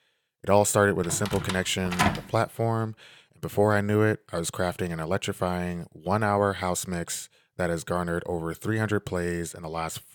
It all started with a simple connection on the platform. and Before I knew it, I was crafting an electrifying one hour house mix that has garnered over 300 plays in the last